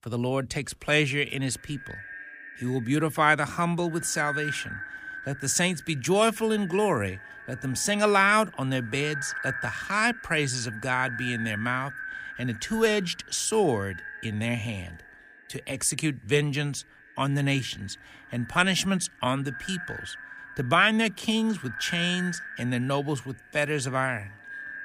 For the Lord takes pleasure in his people, he will beautify the humble with salvation. Let the saints be joyful in glory. Let them sing aloud on their beds. Let the high praises of God be in their mouth, and a two edged sword in their hand. To execute vengeance on the nations and punishments on the peoples. To bind their kings with chains and their nobles with fetters of iron.